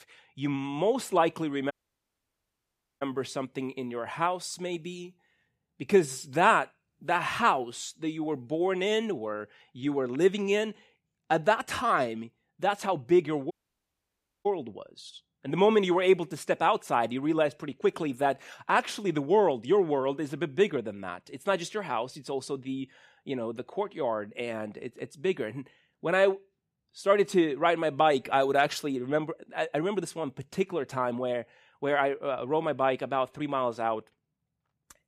you most likely remember something in your house maybe because that the house that you were born in or you were living in at that time that's how big your world was and the moment you were able to step outside you realized pretty quickly that actually the world your world is a bit bigger than that it's not just your house it's also the you know the courtyard and it, it's bigger and when i started to ride my bike i would actually remember i, I remember this one particular time where where i uh, rode my bike about three miles out